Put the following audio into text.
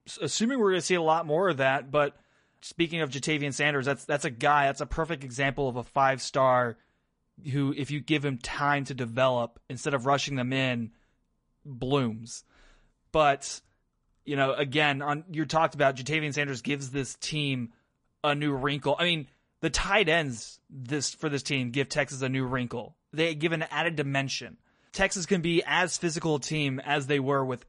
assuming we're going to see a lot more of that. But speaking of Jatavian Sanders, that's that's a guy that's a perfect example of a five star who, if you give him time to develop instead of rushing them in, blooms. But you know, again, on you talked about Jatavian Sanders gives this team. A new wrinkle. I mean, the tight ends this for this team give Texas a new wrinkle. They give an added dimension. Texas can be as physical a team as they were with